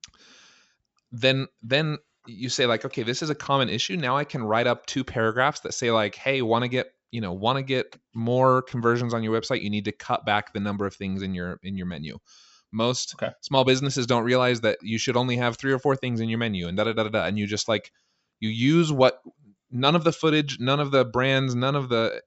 then then you say like, okay, this is a common issue. Now I can write up two paragraphs that say like, hey, wanna get, you know, want to get more conversions on your website, you need to cut back the number of things in your in your menu most okay. small businesses don't realize that you should only have three or four things in your menu and da, da, da, da, da. and you just like you use what none of the footage none of the brands none of the